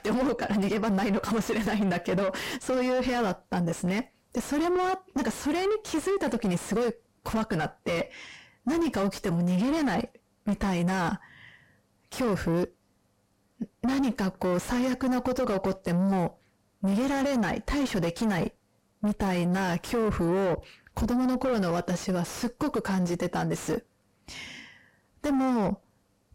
て思うから逃げ場ないのかもしれないんだけど、そういう部屋だったんですね。で、それもあなんかそれに気づいた時にすごい怖くなって、何か起きても逃げれないみたいな恐怖。何かこう最悪なことが起こっても逃げられない、対処できないみたいな恐怖を子供の頃の私はすっごく感じてたんです。でも、